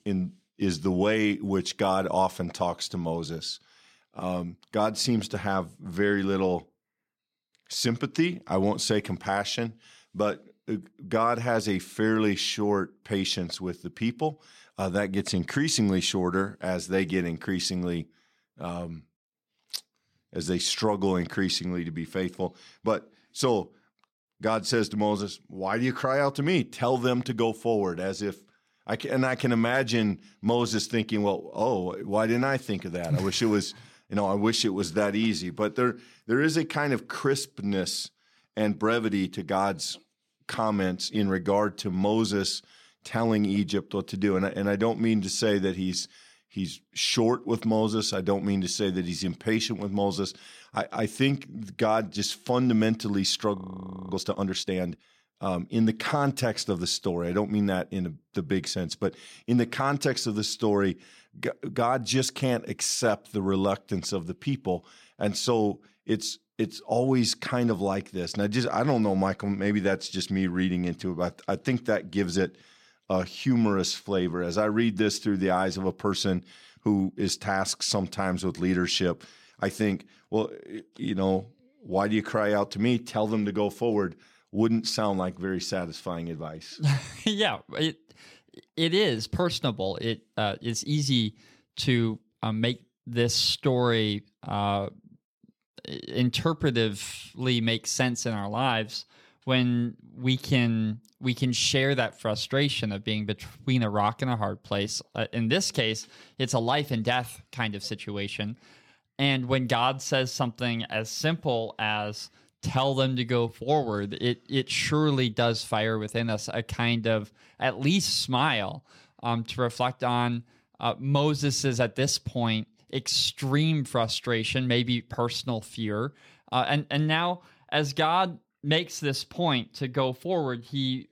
in is the way which God often talks to Moses. Um, God seems to have very little sympathy. I won't say compassion. But God has a fairly short patience with the people. Uh, that gets increasingly shorter as they get increasingly um, as they struggle increasingly to be faithful. but so God says to Moses, "Why do you cry out to me? Tell them to go forward as if I can, and I can imagine Moses thinking, "Well, oh, why didn't I think of that? I wish it was you know, I wish it was that easy, but there there is a kind of crispness. And brevity to God's comments in regard to Moses telling Egypt what to do, and I, and I don't mean to say that he's he's short with Moses. I don't mean to say that he's impatient with Moses. I, I think God just fundamentally struggles to understand um, in the context of the story. I don't mean that in a, the big sense, but in the context of the story, God just can't accept the reluctance of the people, and so it's. It's always kind of like this, and just, I just—I don't know, Michael. Maybe that's just me reading into it, but I think that gives it a humorous flavor. As I read this through the eyes of a person who is tasked sometimes with leadership, I think, well, you know, why do you cry out to me? Tell them to go forward. Wouldn't sound like very satisfying advice. yeah, it—it it is personable. It—it's uh, easy to uh, make this story. Uh, interpretively make sense in our lives when we can we can share that frustration of being between a rock and a hard place. Uh, in this case, it's a life and death kind of situation. And when God says something as simple as tell them to go forward, it, it surely does fire within us a kind of at least smile um, to reflect on uh, Moses' at this point, extreme frustration maybe personal fear uh, and and now as God makes this point to go forward he